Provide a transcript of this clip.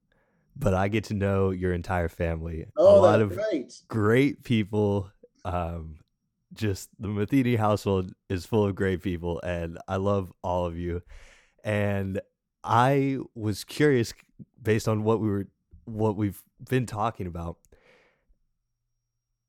but I get to know your entire family. Oh, a lot of great. great people. Um, just the Matheny household is full of great people, and I love all of you. And. I was curious based on what we were what we've been talking about